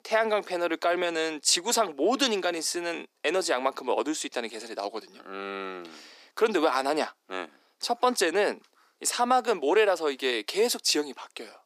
태양광 패널을 깔면은 지구상 모든 인간이 쓰는 에너지 양만큼을 얻을 수 있다는 계산이 나오거든요. 음. 그런데 왜안 하냐? 네. 첫 번째는 이 사막은 모래라서 이게 계속 지형이 바뀌어요. 아